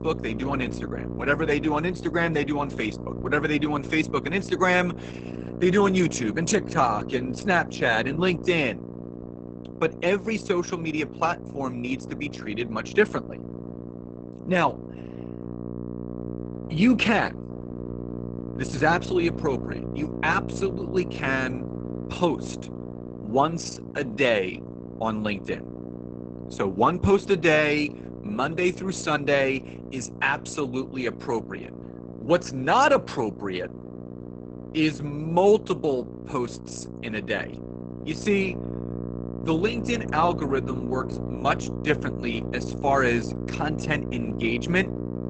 they do on Instagram. Whatever they do on Instagram, they do on Facebook. Whatever they do on Facebook and Instagram, they do on YouTube and TikTok and Snapchat and LinkedIn. But every social media platform needs to be treated much differently. Now, you can, this is absolutely appropriate, you absolutely can post. Once a day on LinkedIn. So one post a day, Monday through Sunday, is absolutely appropriate. What's not appropriate is multiple posts in a day. You see, the LinkedIn algorithm works much differently as far as content engagement